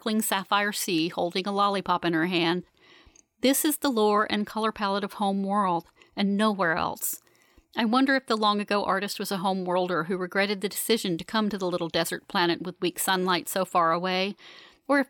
sapphire sea holding a lollipop in her hand. This is the lore and color palette of Home World, and nowhere else. I wonder if the long ago artist was a Homeworlder who regretted the decision to come to the little desert planet with weak sunlight so far away, or if